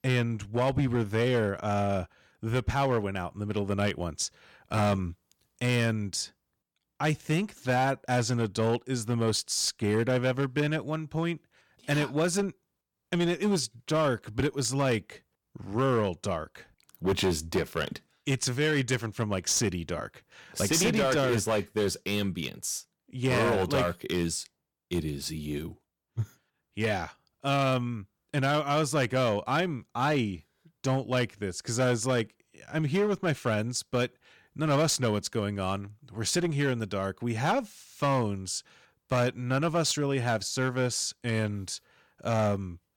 and while we were there, uh, the power went out in the middle of the night once, um, and I think that as an adult is the most scared I've ever been at one point, yeah. and it wasn't. I mean, it, it was dark, but it was like rural dark, which is different. It's very different from like city dark. Like city, city dark, dark is like there's ambience. Yeah, rural dark like, is it is you yeah um and I, I was like oh i'm i don't like this because i was like i'm here with my friends but none of us know what's going on we're sitting here in the dark we have phones but none of us really have service and um